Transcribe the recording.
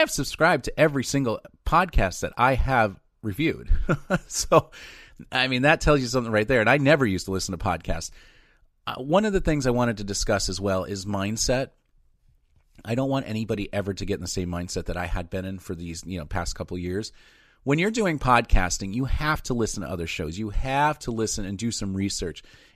have subscribed to every single podcast that I have reviewed. so, I mean, that tells you something right there. And I never used to listen to podcasts. Uh, one of the things I wanted to discuss as well is mindset. I don't want anybody ever to get in the same mindset that I had been in for these, you know, past couple of years. When you're doing podcasting, you have to listen to other shows. You have to listen and do some research.